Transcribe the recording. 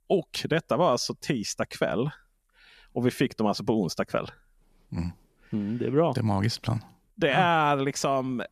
Och detta var alltså tisdag kväll. Och vi fick dem alltså på onsdag kväll. Mm. Mm, det är bra. Det är magiskt. Bland. Det är liksom